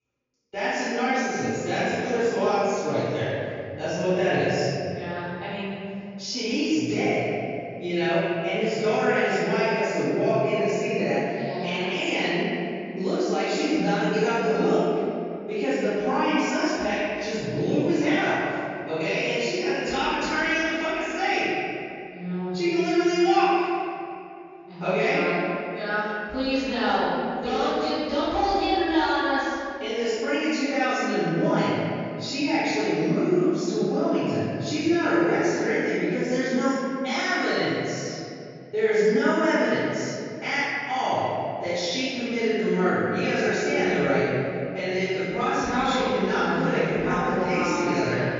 That's a narcissist. That's yeah. a Chris Watts right there. That's what that is. Yeah, I mean. She, he's dead, you know, and his daughter and his wife has to walk in and see that. Yeah. And Anne it. looks like she's about to get off the hook because the prime suspect just blew his head off. Okay. And she's got the top attorney in the fucking state. Yeah. She can literally walk. I hope okay. Not. Yeah. Please, no. Don't the, do, don't pull a Canada on us. In the spring of 2001, she actually moves to Wilmington. She's not arrested or anything because there's no evidence. There is no evidence at all that she committed the murder. You guys understand yeah. that, right? And if the prosecution probable, cannot uh, put a compelling case cause, together,